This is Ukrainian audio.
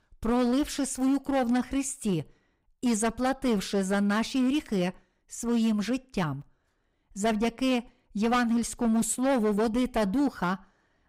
проливши свою кров на Христі і заплативши за наші гріхи своїм життям. Завдяки євангельському слову, води та духа,